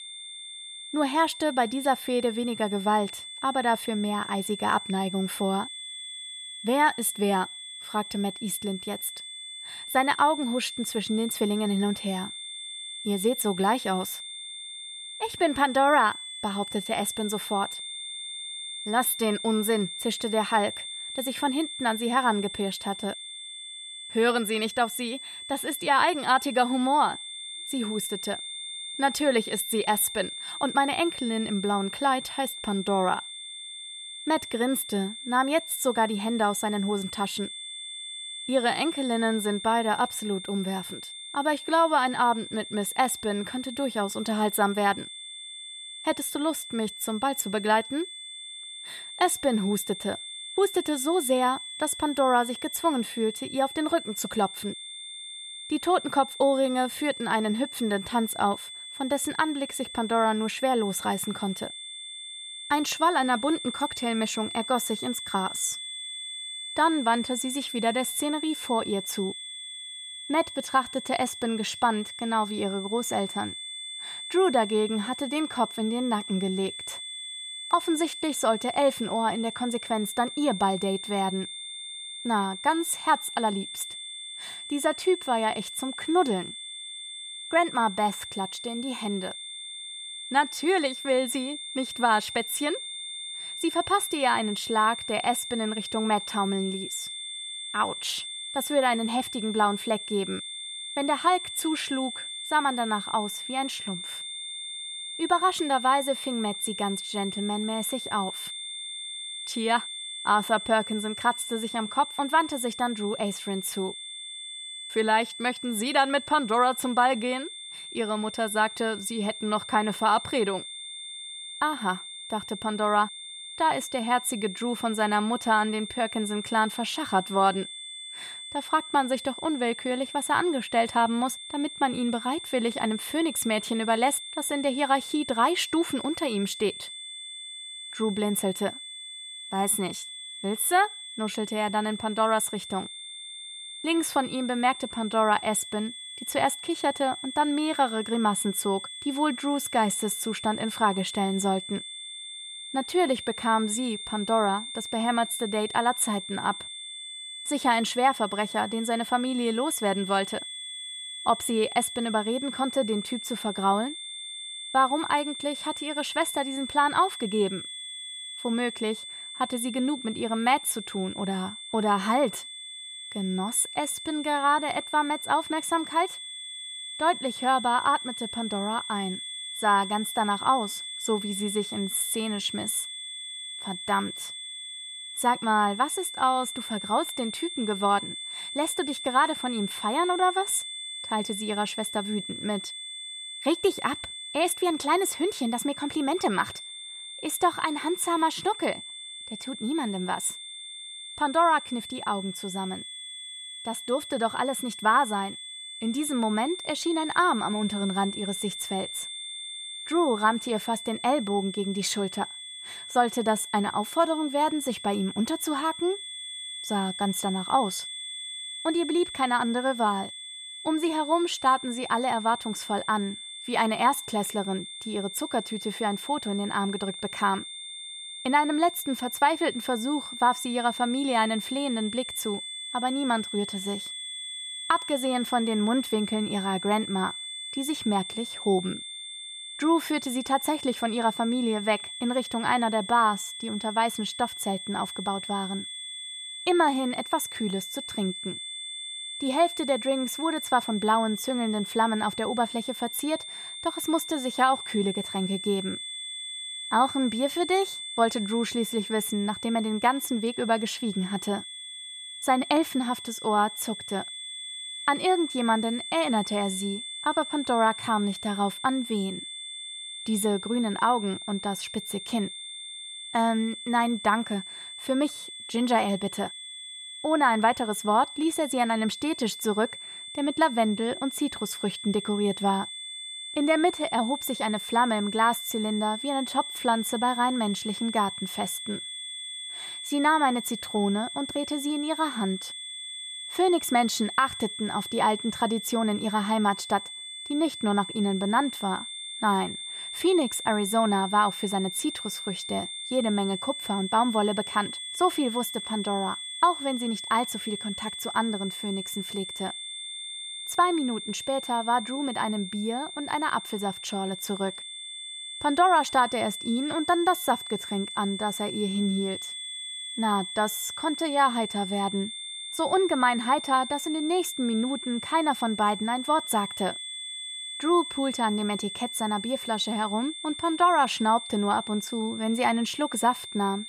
Nur herrschte bei dieser Fehde weniger Gewalt, aber dafür mehr eisige Abneigung vor. Wer ist wer?, fragte Matt Eastland jetzt. Seine Augen huschten zwischen den Zwillingen hin und her. Ihr seht so gleich aus. Ich bin Pandora, behauptete Espen sofort. Lass den Unsinn, zischte der Halk, der sich von hinten an sie herangepirscht hatte. Hören Sie nicht auf sie, das ist Ihr eigenartiger Humor, sie hustete. Natürlich ist sie Aspen, und meine Enkelin im blauen Kleid heißt Pandora. Matt grinste, nahm jetzt sogar die Hände aus seinen Hosentaschen. Ihre Enkelinnen sind beide absolut umwerfend, aber ich glaube, ein Abend mit Miss Aspen könnte durchaus unterhaltsam werden. Hättest du Lust, mich zum Ball zu begleiten? Espin hustete. Hustete so sehr, dass Pandora sich gezwungen fühlte, ihr auf den Rücken zu klopfen. Die Totenkopfohrringe führten einen hüpfenden Tanz auf, von dessen Anblick sich Pandora nur schwer losreißen konnte. Ein Schwall einer bunten Cocktailmischung ergoss sich ins Gras. Dann wandte sie sich wieder der Szenerie vor ihr zu. Matt betrachtete Espin gespannt, genau wie ihre Großeltern. Drew dagegen hatte den Kopf in den Nacken gelegt. Offensichtlich sollte Elfenohr in der Konsequenz dann ihr Baldate werden. Na, ganz herzallerliebst. Dieser Typ war ja echt zum Knuddeln. Grandma Beth klatschte in die Hände. Natürlich will sie, nicht wahr, Spätzchen? Sie verpasste ihr einen Schlag, der Espen in Richtung Matt taumeln ließ. Autsch, das würde einen heftigen blauen Fleck geben. Wenn der Hulk zuschlug, sah man danach aus wie ein Schlumpf. Überraschenderweise fing sie ganz gentlemanmäßig auf. Tja. Arthur Perkinson kratzte sich am Kopf und wandte sich dann Drew Acerin zu. Vielleicht möchten Sie dann mit Pandora zum Ball gehen? Ihre Mutter sagte, Sie hätten noch keine Verabredung. Aha, dachte Pandora, da ist der herzige Drew von seiner Mutter an den Perkinson Clan verschachert worden. Da fragt man sich doch unwillkürlich, was er angestellt haben muss, damit man ihn bereitwillig einem Phönixmädchen überlässt, das in der Hierarchie drei Stufen unter ihm steht. Drew blinzelte, weiß nicht. Willst nuschelte er dann in Pandoras Richtung. Links von ihm bemerkte Pandora Aspen, die zuerst kicherte und dann mehrere Grimassen zog, die wohl Drews Geisteszustand in Frage stellen sollten. Natürlich bekam sie Pandora das behämmertste Date aller Zeiten ab. Sicher ein Schwerverbrecher, den seine Familie loswerden wollte. Ob sie Espen überreden konnte, den Typ zu vergraulen? Warum eigentlich hatte ihre Schwester diesen Plan aufgegeben? Womöglich hatte sie genug mit ihrem Matt zu tun oder, oder halt. Genoss Espen gerade etwa Matts Aufmerksamkeit? Deutlich hörbar atmete Pandora ein, sah ganz danach aus, so wie sie sich in Szene schmiss. Verdammt. Sag mal, was ist aus du vergraust den Typen geworden? Lässt du dich gerade von ihm feiern oder was? teilte sie ihrer Schwester wütend mit. Reg dich ab! Er ist wie ein kleines Hündchen, das mir Komplimente macht! Ist doch ein handsamer Schnuckel! Der tut niemandem was! Pandora kniff die Augen zusammen. Das durfte doch alles nicht wahr sein. In diesem Moment erschien ein Arm am unteren Rand ihres Sichtfelds. Drew rammte ihr fast den Ellbogen gegen die Schulter. Sollte das eine Aufforderung werden, sich bei ihm unterzuhaken? Sah ganz danach aus. Und ihr blieb keine andere Wahl. Um sie herum starrten sie alle erwartungsvoll an, wie eine Erstklässlerin, die ihre Zuckertüte für ein Foto in den Arm gedrückt bekam. In einem letzten verzweifelten Versuch warf sie ihrer Familie einen flehenden Blick zu, aber niemand rührte sich. Abgesehen von den Mundwinkeln ihrer Grandma, die sich merklich hoben. Drew führte sie tatsächlich von ihrer Familie weg, in Richtung einer der Bars, die unter weißen Stoffzelten aufgebaut waren. Immerhin etwas Kühles zu trinken. Die Hälfte der Drinks wurde zwar von blauen, züngelnden Flammen auf der Oberfläche verziert, doch es musste sicher auch kühle Getränke geben. Auch ein Bier für dich? wollte Drew schließlich wissen, nachdem er den ganzen Weg über geschwiegen hatte. Sein elfenhaftes Ohr zuckte. An irgendjemanden erinnerte er sie, aber Pandora kam nicht darauf, an wen diese grünen Augen und das spitze Kinn. Ähm, nein, danke. Für mich Ginger Ale, bitte. Ohne ein weiteres Wort ließ er sie an einem Stehtisch zurück, der mit Lavendel und Zitrusfrüchten dekoriert war. In der Mitte erhob sich eine Flamme im Glaszylinder wie eine Topfpflanze bei rein menschlichen Gartenfesten. Sie nahm eine Zitrone und drehte sie in ihre Hand. Phönixmenschen achteten auf die alten Traditionen in ihrer Heimatstadt, die nicht nur nach ihnen benannt war. Nein, Phoenix, Arizona war auch für seine Zitrusfrüchte, jede Menge Kupfer und Baumwolle bekannt. so viel wusste Pandora, auch wenn sie nicht allzu viel Kontakt zu anderen Phönixen pflegte. Zwei Minuten später war Drew mit einem Bier und einer Apfelsaftschorle zurück. Pandora starrte erst ihn und dann das Saftgetränk an, das er ihr hinhielt. Na, das konnte ja heiter werden. So ungemein heiter, dass in den nächsten Minuten keiner von beiden ein Wort sagte. Drew pulte an dem Etikett seiner Bierflasche herum und Pandora schnaubte nur ab und zu, wenn sie einen Schluck Saft nahm,